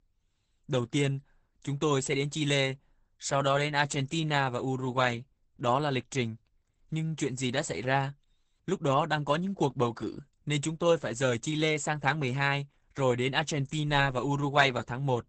Đầu tiên, Chúng tôi sẽ đến Chile, sau đó đến Argentina và Uruguay, đó là lịch trình. Nhưng chuyện gì đã xảy ra? Lúc đó đang có những cuộc bầu cử nên chúng tôi phải rời Chile sang tháng 12 rồi đến Argentina và Uruguay vào tháng 1.